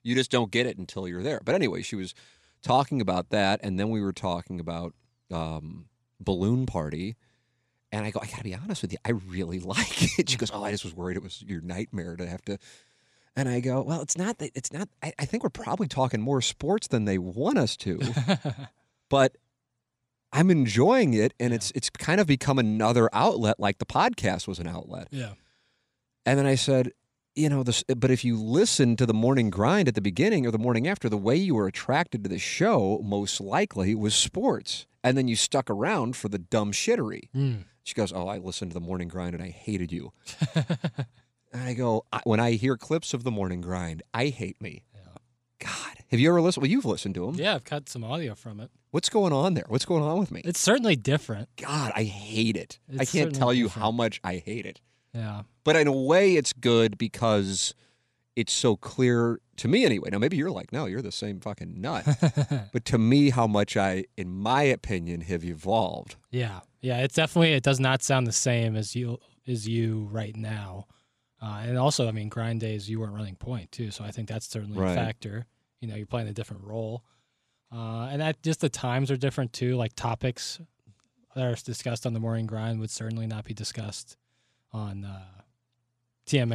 you just don't get it until you're there. But anyway, she was talking about that, and then we were talking about um, balloon party, and I go, I gotta be honest with you, I really like it. She goes, Oh, I just was worried it was your nightmare to have to. And I go, Well, it's not. that It's not. I, I think we're probably talking more sports than they want us to, but I'm enjoying it, and yeah. it's it's kind of become another outlet, like the podcast was an outlet. Yeah. And then I said, you know, but if you listen to The Morning Grind at the beginning or the morning after, the way you were attracted to the show most likely was sports. And then you stuck around for the dumb shittery. Mm. She goes, Oh, I listened to The Morning Grind and I hated you. and I go, When I hear clips of The Morning Grind, I hate me. Yeah. God, have you ever listened? Well, you've listened to them. Yeah, I've cut some audio from it. What's going on there? What's going on with me? It's certainly different. God, I hate it. It's I can't tell different. you how much I hate it. Yeah, but in a way, it's good because it's so clear to me. Anyway, now maybe you're like, no, you're the same fucking nut. but to me, how much I, in my opinion, have evolved. Yeah, yeah, it definitely it does not sound the same as you as you right now. Uh, and also, I mean, grind days you weren't running point too, so I think that's certainly right. a factor. You know, you're playing a different role, uh, and that just the times are different too. Like topics that are discussed on the morning grind would certainly not be discussed on uh